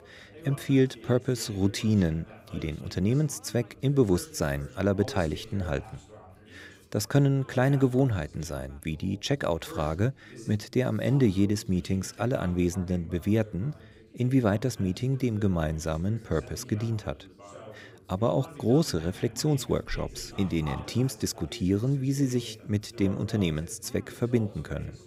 empfiehlt Purpose-Routinen, die den Unternehmenszweck im Bewusstsein aller Beteiligten halten. Das können kleine Gewohnheiten sein, wie die Checkout-Frage, mit der am Ende jedes Meetings alle Anwesenden bewerten, inwieweit das Meeting dem gemeinsamen Purpose gedient hat. Aber auch große Reflexionsworkshops, in denen Teams diskutieren, wie sie sich mit dem Unternehmenszweck verbinden können.